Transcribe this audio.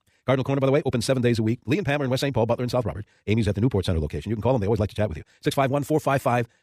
Cardinal Corner, by the way, opens seven days a week. Lee and Pam are in West St. Paul, Butler in South Robert. Amy's at the Newport Center location. You can call them. They always like to chat with you.